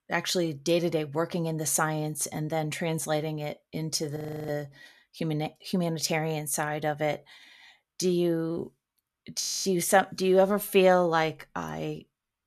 actually day to day working in the science and then translating it into the human- humanitarian side of it do you do some you, do you ever feel like i you